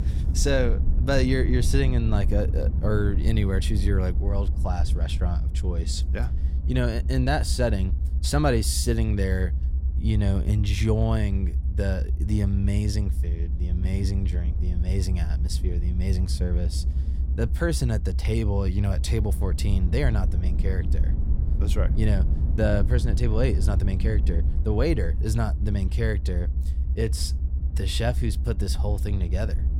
So, but you're you're sitting in like a, a or anywhere, choose your like world class restaurant of choice. Yeah. You know, in, in that setting, somebody's sitting there you know enjoying the the amazing food the amazing drink the amazing atmosphere the amazing service the person at the table you know at table 14 they are not the main character that's right you know the person at table 8 is not the main character the waiter is not the main character it's the chef who's put this whole thing together